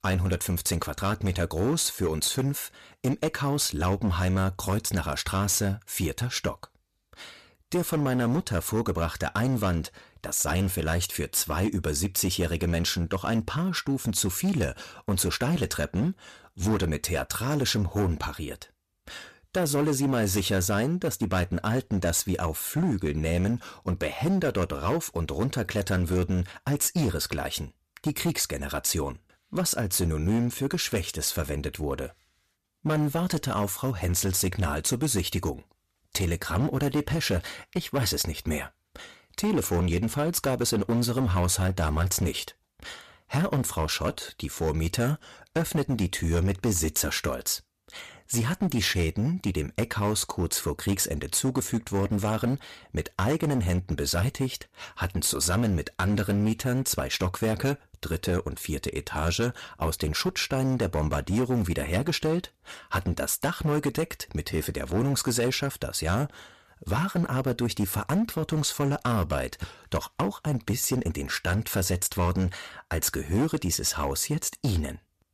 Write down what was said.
115 Quadratmeter groß, für uns fünf, im Eckhaus Laubenheimer Kreuznacher Straße, vierter Stock. Der von meiner Mutter vorgebrachte Einwand, das seien vielleicht für zwei über 70-jährige Menschen doch ein paar Stufen zu viele und zu steile Treppen, wurde mit theatralischem Hohn pariert. Da solle sie mal sicher sein, dass die beiden Alten das wie auf Flügel nehmen und behender dort rauf und runter klettern würden als ihresgleichen, die Kriegsgeneration, was als Synonym für Geschwächtes verwendet wurde. Man wartete auf Frau Hensels Signal zur Besichtigung. Telegramm oder Depesche, ich weiß es nicht mehr. Telefon jedenfalls gab es in unserem Haushalt damals nicht. Herr und Frau Schott, die Vormieter, öffneten die Tür mit Besitzerstolz. Sie hatten die Schäden, die dem Eckhaus kurz vor Kriegsende zugefügt worden waren, mit eigenen Händen beseitigt, hatten zusammen mit anderen Mietern zwei Stockwerke, dritte und vierte Etage, aus den Schutzsteinen der Bombardierung wiederhergestellt, hatten das Dach neu gedeckt, mit Hilfe der Wohnungsgesellschaft das Jahr, waren aber durch die verantwortungsvolle Arbeit doch auch ein bisschen in den Stand versetzt worden, als gehöre dieses Haus jetzt ihnen